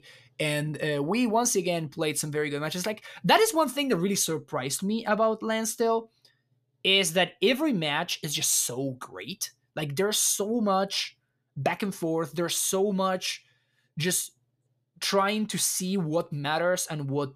and uh, we once again played some very good matches like that is one thing that really surprised me about lancedale is that every match is just so great like there's so much back and forth there's so much just trying to see what matters and what